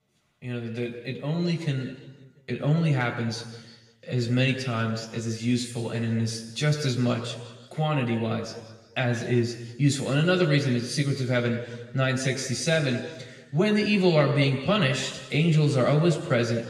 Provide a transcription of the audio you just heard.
you know that it only can it only happens as many times as is useful and in this just as much quantity wise as is useful. And another reason is Secrets of Heaven 967. When the evil are being punished, angels are always present,